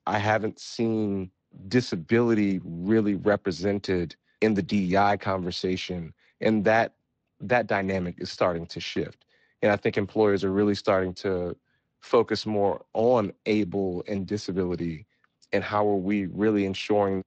i haven't seen disability really represented in the dei conversation and that that dynamic is starting to shift. And I think employers are really starting to focus more on able and disability. And how are we really ensuring